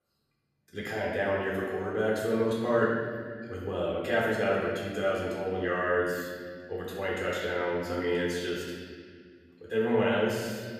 the kind of down year for quarterbacks for the most part, with uh, McCaffrey's got over two thousand total yards, over twenty touchdowns. I mean, it's just with everyone else,